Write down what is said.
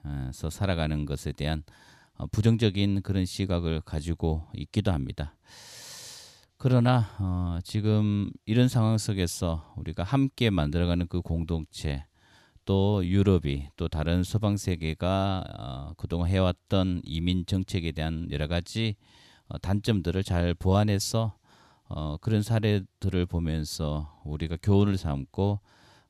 살아가는 것에 대한 부정적인 그런 시각을 가지고 있기도 합니다. 그러나 어, 지금 이런 상황 속에서 우리가 함께 만들어가는 그 공동체 또 유럽이 또 다른 소방세계가 그동안 해왔던 이민 정책에 대한 여러 가지 단점들을 잘 보완해서 어~ 그런 사례들을 보면서 우리가 교훈을 삼고